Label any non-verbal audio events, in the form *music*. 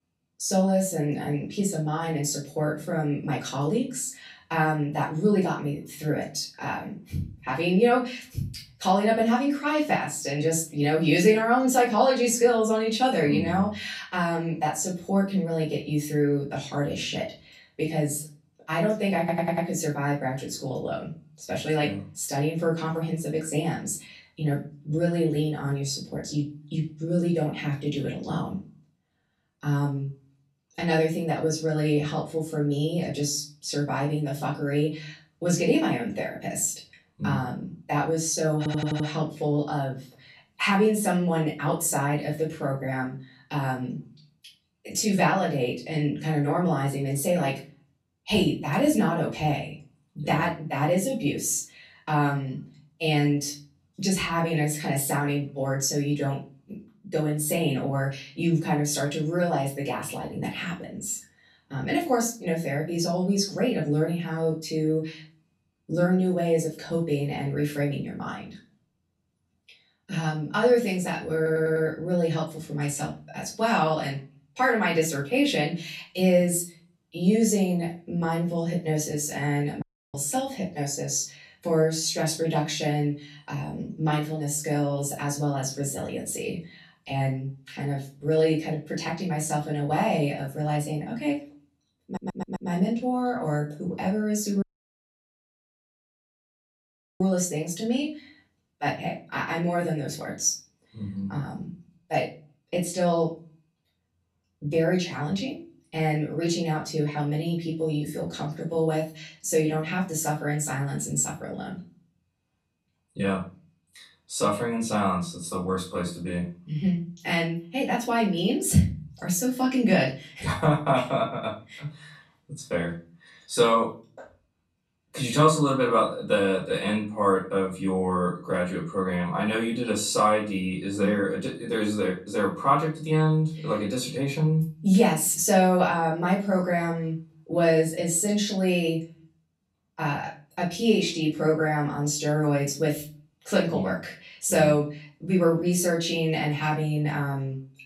Solace and, and peace of mind and support from my colleagues um, that really got me through it. Um, having you know, calling up and having cry fest and just you know using our own psychology skills on each other. Mm-hmm. You know, um, that support can really get you through the hardest shit. Because I don't think I could survive graduate school alone, especially like yeah. studying for comprehensive exams. You know, really lean on your supports. So you you really don't have to do it alone. Um, another thing that was really helpful for me of just surviving the fuckery was getting my own therapist. Mm-hmm. Um, that was so helpful of having someone outside of the program, um, to validate and kind of normalize him and say like, Hey, that is not okay. Yeah. That, that is abuse. Um, and just having this kind of sounding board so you don't, Go insane, or you kind of start to realize the gaslighting that happens. Um, and of course, you know, therapy is always great of learning how to learn new ways of coping and reframing your mind. Um, other things that were really helpful for myself as well, and part of my dissertation, is using mindful hypnosis and mindful self hypnosis for stress reduction, um, mindfulness skills, as well as resiliency. And kind of really kind of protecting myself in a way of realizing, okay, my mentor or whoever is supervising cruelest things to me. But hey, I- I'm more than those words. Mm-hmm. Um, but it's still very challenging and reaching out to how many people you feel comfortable with so you don't have to suffer in silence and suffer alone. Yeah. Suffering in silence that's the worst place to be. Mm-hmm. And hey, that's why memes are so fucking good. *laughs* *laughs* that's fair. So, could you tell us a little bit about the the end part of your graduate program? I know you did a side. Is there there is there is there a project at the end, like a dissertation? Yes. So, uh, my program was essentially uh, a PhD program on steroids with. Clinical mm-hmm. work. So mm-hmm. we were researching and having um,